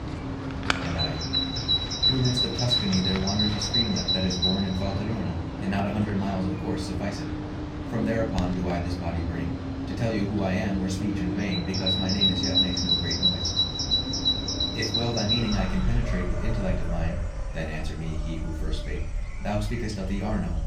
and I through midst of Tuscany there wanders a streamlet that is born in Falterona, and not a hundred miles of course suffice it from thereupon do I this body bring to tell you who I am were speech in vain because my name as yet makes no great noise, if well thy meaning I can penetrate with intellect of mine, then answered me he who first spake thou speakest of the Arno,